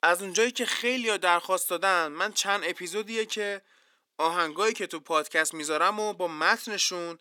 از اونجایی که خیلی درخواست دادن من چند اپیزودیه که آهنگایی که تو پادکست میذارم و با متنشون